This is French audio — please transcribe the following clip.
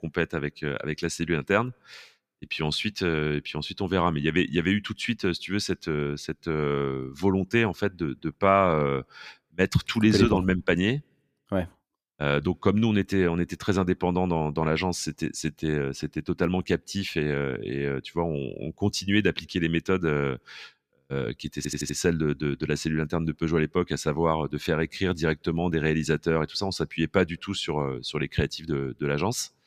avec, avec la cellule interne et puis ensuite et puis ensuite on verra mais il y avait, il y avait eu tout de suite si tu veux cette, cette volonté en fait de, de pas euh, mettre tous on les oeufs dans le même panier ouais euh, donc, comme nous, on était, on était très indépendant dans, dans l'agence. C'était, c'était, c'était totalement captif, et, et tu vois, on, on continuait d'appliquer les méthodes euh, qui étaient celles de, de, de la cellule interne de Peugeot à l'époque, à savoir de faire écrire directement des réalisateurs et tout ça. On s'appuyait pas du tout sur, sur les créatifs de, de l'agence.